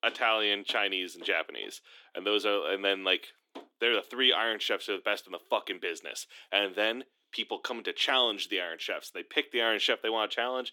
italian chinese and japanese and those are and then like they're the three iron chefs who are the best in the fucking business and then people come to challenge the iron chefs they pick the iron chef they want to challenge